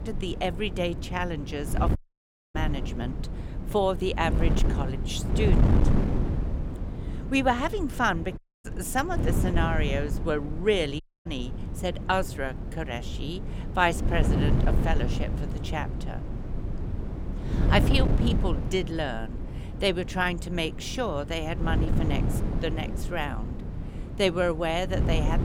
the everyday challenges of management for the average college student we were having fun because some of the scenarios were really funny said azra kureshi vice president of fellowship for the chapter i feel people did learn they were trying to make sure they had money for next, the next round they were aware that they had